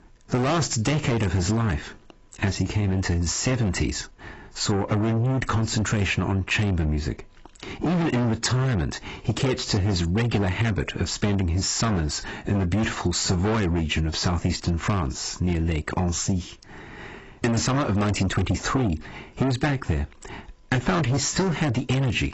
The last decade of his life, as he came into his seventies, saw a renewed concentration on chamber music. Even in retirement, he kept to his regular habit of spending his summers in the beautiful Savoy region of southeastern France, near Lake Annecy. In the summer of 1923, he was back there and found he still had the energy